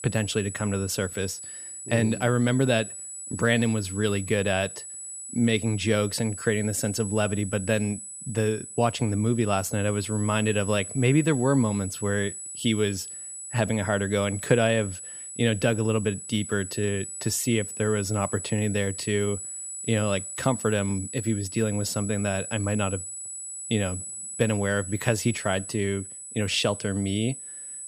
potentially to come to the surface mm-hmm. and i remember that brandon was really good at making jokes and creating the sense of levity but then the watching the movie last night i was reminded of like maybe there were moments where he was having a harder go and could i have you know dug a little bit deeper to to see if there was an opportunity there to you know like comfort him if he was dealing with something that i might not have you know been aware of because he tried to you know shelter me